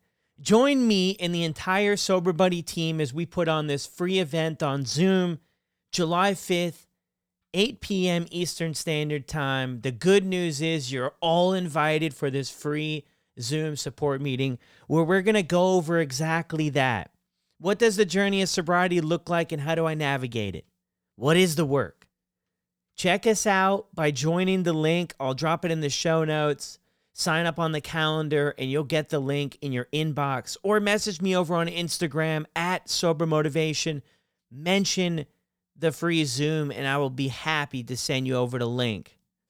Join me and the entire Sober Buddy team as we put on this free event on Zoom, July 5th, 8 p.m. Eastern Standard Time. The good news is you're all invited for this free Zoom support meeting where we're going to go over exactly that. What does the journey of sobriety look like and how do I navigate it? What is the work? Check us out by joining the link. I'll drop it in the show notes sign up on the calendar and you'll get the link in your inbox or message me over on instagram at sober motivation mention the free zoom and i will be happy to send you over the link